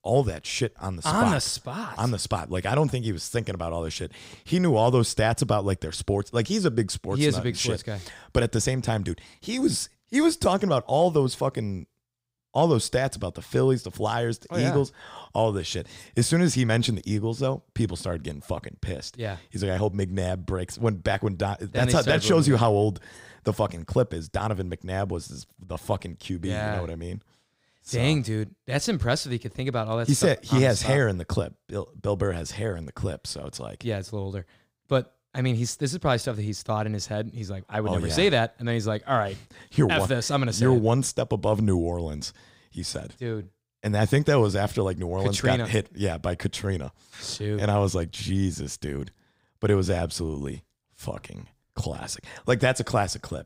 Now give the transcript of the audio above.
all that shit on the spot. On the spot. On the spot. Like, I don't think he was thinking about all this shit. He knew all those stats about, like, their sports. Like, he's a big sports guy. He is nut a big sports guy. But at the same time, dude, he was. He was talking about all those fucking, all those stats about the Phillies, the Flyers, the oh, Eagles, yeah. all this shit. As soon as he mentioned the Eagles, though, people started getting fucking pissed. Yeah, he's like, I hope McNabb breaks when back when Don. That's how, that shows you McNabb. how old the fucking clip is. Donovan McNabb was his, the fucking QB. Yeah. you know what I mean? So, Dang, dude, that's impressive. He could think about all that. He stuff. He said he I'm has hair stop. in the clip. Bill, Bill Burr has hair in the clip, so it's like yeah, it's a little older, but. I mean, he's. This is probably stuff that he's thought in his head. He's like, I would never oh, yeah. say that, and then he's like, All right, you're F one. This. I'm gonna say you're it. one step above New Orleans, he said, dude. And I think that was after like New Orleans Katrina. got hit, yeah, by Katrina. Shoot. And I was like, Jesus, dude. But it was absolutely fucking classic. Like that's a classic